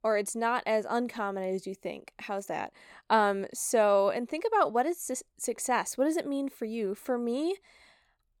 or it's not as uncommon as you think. How's that? Um, so, and think about what is su- success. What does it mean for you? For me,